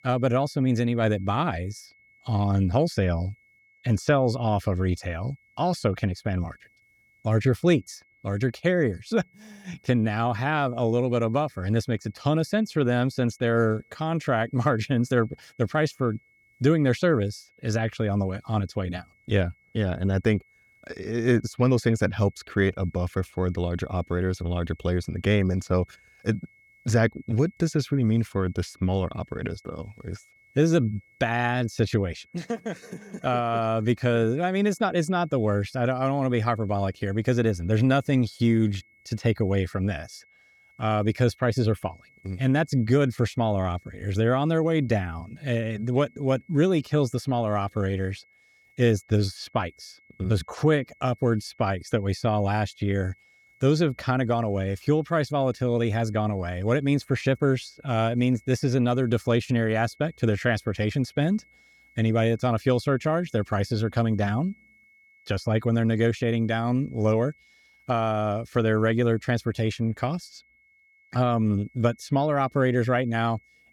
uh, but it also means anybody that buys on wholesale and sells off of retail also can expand margins larger fleets larger carriers can now have a little bit of buffer and this makes a ton of sense for them since their contract margins their, their price for doing their service is actually on the way on its way now yeah yeah and i think it's one of those things that helps create a buffer for the larger operators and larger players in the game and so it, Zach, what does this really mean for the smaller operators, though? Is- this is a bad situation uh, because I mean it's not it's not the worst. I don't, I don't want to be hyperbolic here because it isn't. There's nothing huge to take away from this uh, because prices are falling, mm-hmm. and that's good for smaller operators. They're on their way down. Uh, what what really kills the smaller operators is those spikes, mm-hmm. those quick upward spikes that we saw last year. Those have kind of gone away. Fuel price volatility has gone away. What it means for shippers, uh, it means this is another deflationary aspect to their transportation spend. Anybody that's on a fuel surcharge, their prices are coming down, just like when they're negotiating down lower uh, for their regular transportation costs. Um, but smaller operators, right now,